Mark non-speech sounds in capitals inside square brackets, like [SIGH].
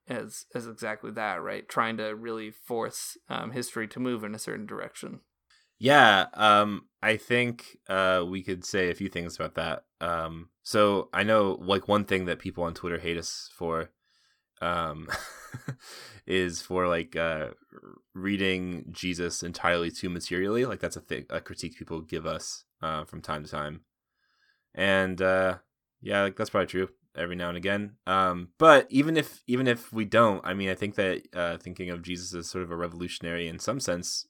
as, as exactly that, right. Trying to really force, um, history to move in a certain direction. Yeah. Um, I think, uh, we could say a few things about that. Um, so I know like one thing that people on Twitter hate us for. Um [LAUGHS] is for like uh reading Jesus entirely too materially like that's a thing a critique people give us uh from time to time and uh yeah like that's probably true every now and again um but even if even if we don't I mean I think that uh thinking of Jesus as sort of a revolutionary in some sense